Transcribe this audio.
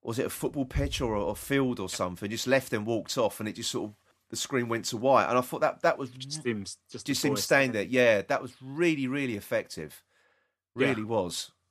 was it a football pitch or a, a field or something, just left and walked off and it just sort of, the screen went to white. And I thought that that was just m- him, just just the him staying there. Yeah, that was really, really effective. Really yeah. was.